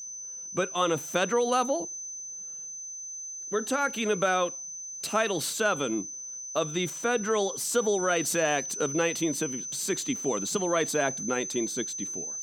but on a federal level we're talking about Title VII of the Federal Civil Rights Act of 1964, the Civil Rights Act of